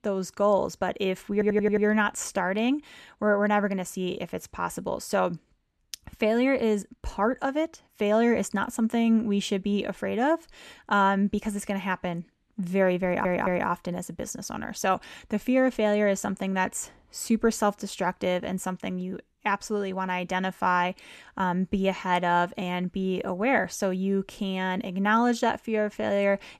those goals. But if we're not starting, we're, we're never going to see if it's possible. So failure is part of it. Failure is not something we should be afraid of, um, because it's going to happen very, very often as a business owner. So the fear of failure is something that's super self destructive and something you Absolutely, want to identify, um, be ahead of, and be aware so you can acknowledge that fear of failure